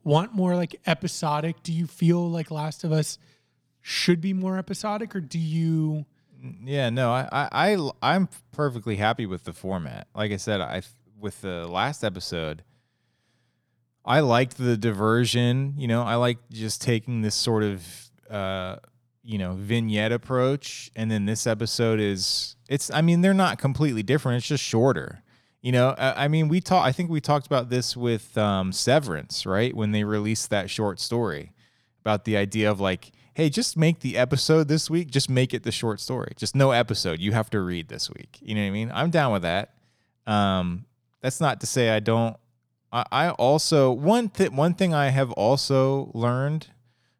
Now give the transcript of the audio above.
want more like episodic do you feel like last of us should be more episodic or do you yeah no i i, I i'm perfectly happy with the format like i said i with the last episode I like the diversion you know I like just taking this sort of uh you know vignette approach and then this episode is it's I mean they're not completely different it's just shorter you know I, I mean we talk I think we talked about this with um, severance right when they released that short story about the idea of like hey just make the episode this week just make it the short story just no episode you have to read this week you know what I mean I'm down with that um that's not to say I don't I also one th- one thing I have also learned